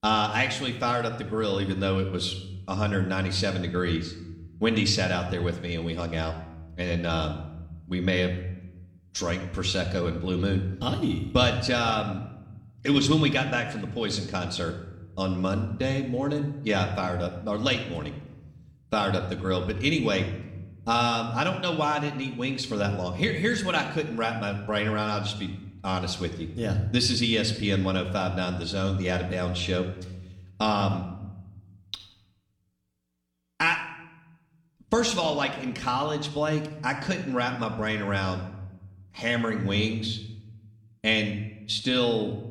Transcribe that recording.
I actually fired up the grill, even though it was 197 degrees. Wendy sat out there with me and we hung out. And um, we may have drank Prosecco and Blue Moon. Aye. But um, it was when we got back from the Poison concert on Monday morning. Yeah, I fired up, or late morning, fired up the grill. But anyway, um, i don't know why i didn't eat wings for that long Here, here's what i couldn't wrap my brain around i'll just be honest with you yeah this is espn 1059 the zone the out of bounds show um i first of all like in college blake i couldn't wrap my brain around hammering wings and still